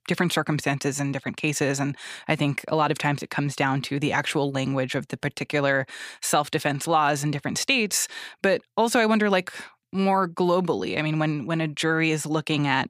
different circumstances in different cases, and I think a lot of times it comes down to the actual language of the particular self-defense laws in different states. But also, I wonder, like more globally, i mean, when when a jury is looking at